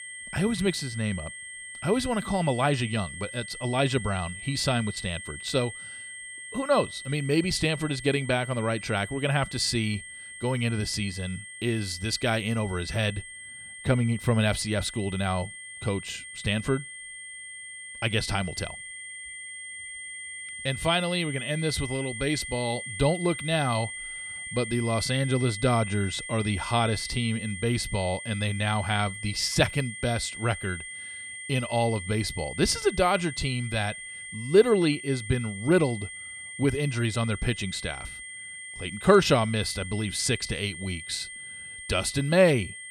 I always mix his name up. I always want to call him Elijah Young, but it's Elijah Brown. He signed with Stanford. So. Who knows? I mean, maybe Stanford is getting back on the right track. We're going to have to see going into the season. Is this guy in over his head coming from an FCF school to now coach Stanford? I guess time will tell. And finally, we're going to end this with a little baseball. Don't look now, but the Los Angeles Dodgers are the hottest team in baseball, and they now have the second best record in all of baseball. This is a Dodger team that literally has been riddled with injuries on their pitching staff clayton kershaw missed i believe six to eight weeks dustin may